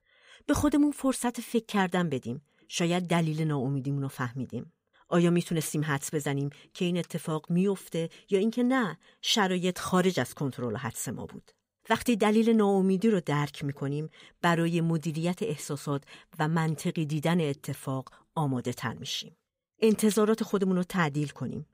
به خودمون فرصت فکر کردن بدیم شاید دلیل ناامیدیمون رو فهمیدیم آیا میتونستیم حدس بزنیم که این اتفاق میافته یا اینکه نه شرایط خارج از کنترل حدس ما بود وقتی دلیل ناامیدی رو درک می کنیم برای مدیریت احساسات و منطقی دیدن اتفاق آماده تر می شیم. انتظارات خودمون رو تعدیل کنیم.